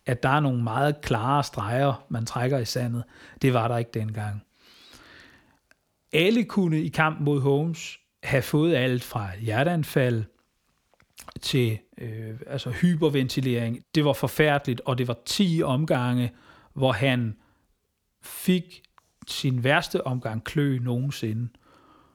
at der er nogle meget klare streger, man trækker i sandet. Det var der ikke dengang. Alle kunne i kampen mod Holmes have fået alt fra hjerteanfald til øh, altså hyperventilering. Det var forfærdeligt, og det var 10 omgange, hvor han fik sin værste omgang klø nogensinde.